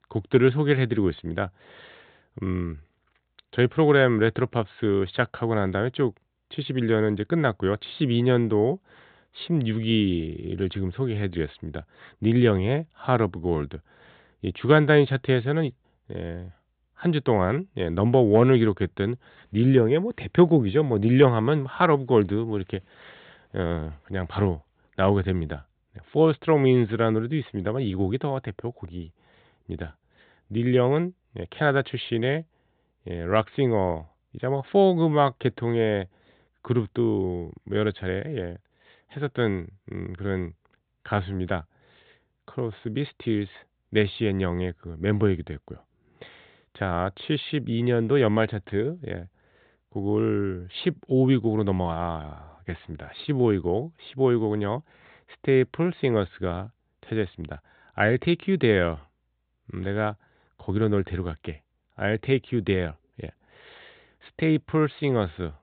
곡들을 소개를 해드리고 있습니다. 음, 저희 프로그램 레트로 팝스 시작하고 난 다음에 쪽 71년은 이제 끝났고요. 72년도 16위를 지금 소개해드렸습니다. 닐 영의 'Harb of Gold' 이 주간 다위 차트에서는 예, 한주 동안 예, 넘버 원을 기록했던 닐 영의 뭐 대표곡이죠. 뭐닐 영하면 'Harb of Gold' 뭐 이렇게 어, 그냥 바로 나오게 됩니다. 'Four Strong w i n s 라는 노래도 있습니다만 이 곡이 더 대표곡이. 입니다. 닐 영은 캐나다 출신의 예, 락싱어 이제 뭐 포그 음악 계통의 그룹도 여러 차례 예, 했었던 음, 그런 가수입니다 크로스비 스틸스 내시앤 영의 그 멤버이기도 했고요 자, 72년도 연말 차트 예, 그걸 15위 곡으로 넘어가겠습니다 15위, 15위 곡은 스테이플 싱어스가 차지했습니다 i take you there 내가 거기로 널 데려갈게. I'll take you there. 예. Yeah. Stay Pulsingers. 예.